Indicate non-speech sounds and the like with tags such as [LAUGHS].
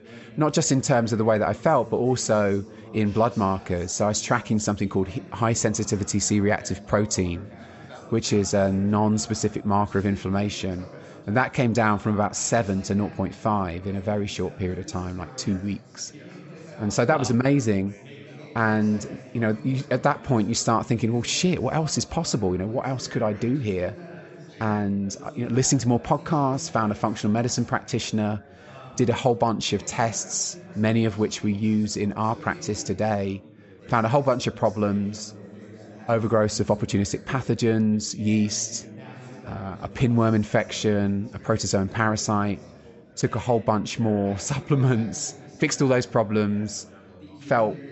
not just in terms of the way that I felt, but also in blood markers. So I was tracking something called high sensitivity C reactive protein which is a non specific marker of inflammation and that came down from about 7 to 0.5 in a very short period of time like 2 weeks and so that wow. was amazing and you know you, at that point you start thinking well shit what else is possible you know what else could i do here and you know listening to more podcasts found a functional medicine practitioner did a whole bunch of tests many of which we use in our practice today found a whole bunch of problems overgrowth of opportunistic pathogens yeast uh, a pinworm infection a protozoan parasite took a whole bunch more supplements [LAUGHS] fixed all those problems felt